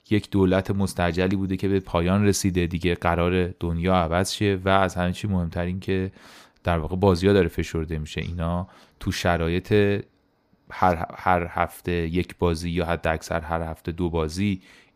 یک دولت مستجلی بوده که به پایان رسیده دیگه قرار دنیا عوض شه و از همین چی مهمترین که در واقع بازی ها داره فشرده میشه اینا تو شرایط هر هفته یک بازی یا حداکثر هر هفته دو بازی